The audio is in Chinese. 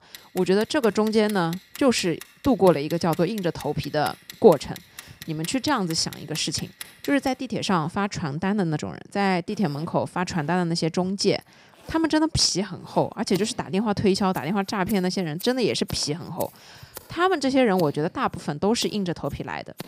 。我觉得这个中间呢，就是度过了一个叫做硬着头皮的过程。你们去这样子想一个事情，就是在地铁上发传单的那种人，在地铁门口发传单的那些中介。他们真的皮很厚，而且就是打电话推销、打电话诈骗的那些人，真的也是皮很厚。他们这些人，我觉得大部分都是硬着头皮来的